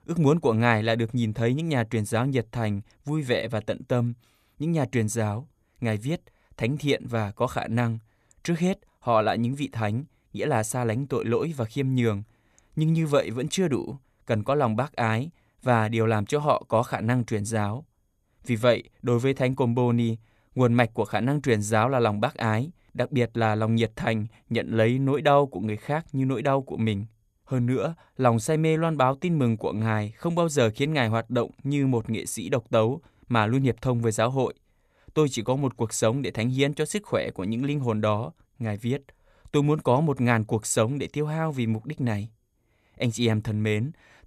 Ước muốn của Ngài là được nhìn thấy những nhà truyền giáo nhiệt thành, vui vẻ và tận tâm. Những nhà truyền giáo, Ngài viết, thánh thiện và có khả năng. Trước hết, họ là những vị thánh, nghĩa là xa lánh tội lỗi và khiêm nhường. Nhưng như vậy vẫn chưa đủ, cần có lòng bác ái và điều làm cho họ có khả năng truyền giáo. Vì vậy, đối với Thánh Comboni, nguồn mạch của khả năng truyền giáo là lòng bác ái, đặc biệt là lòng nhiệt thành, nhận lấy nỗi đau của người khác như nỗi đau của mình. Hơn nữa, lòng say mê loan báo tin mừng của Ngài không bao giờ khiến Ngài hoạt động như một nghệ sĩ độc tấu mà luôn hiệp thông với giáo hội. Tôi chỉ có một cuộc sống để thánh hiến cho sức khỏe của những linh hồn đó, Ngài viết. Tôi muốn có một ngàn cuộc sống để tiêu hao vì mục đích này. Anh chị em thân mến,